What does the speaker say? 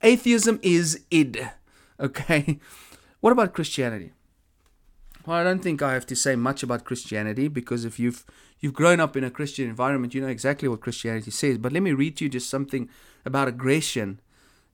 atheism is id okay what about christianity well i don't think i have to say much about christianity because if you've you've grown up in a christian environment you know exactly what christianity says but let me read you just something about aggression